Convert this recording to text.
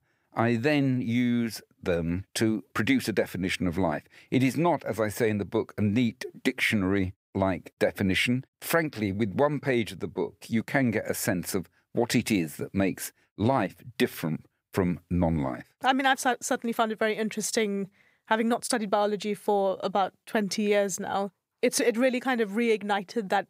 I then use them to produce a definition of life. It is not, as I say in the book, a neat dictionary like definition. Frankly, with one page of the book, you can get a sense of what it is that makes life different from non life. I mean, I've certainly found it very interesting, having not studied biology for about 20 years now. It's, it really kind of reignited that.